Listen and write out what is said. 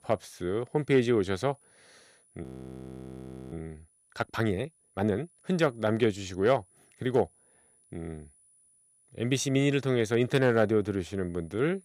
홈페이지에 오셔서, 음, 각 방에 맞는 흔적 남겨주시고요. 그리고, 음, mbc 미니를 통해서 인터넷 라디오 들으시는 분들,